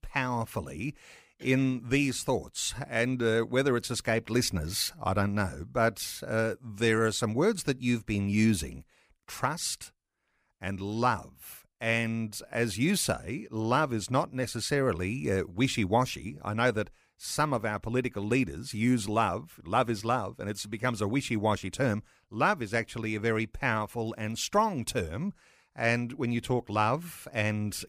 powerfully in these thoughts. And uh, whether it's escaped listeners, I don't know. But uh, there are some words that you've been using trust and love. And as you say, love is not necessarily uh, wishy washy. I know that some of our political leaders use love. Love is love, and it's, it becomes a wishy washy term. Love is actually a very powerful and strong term. And when you talk love and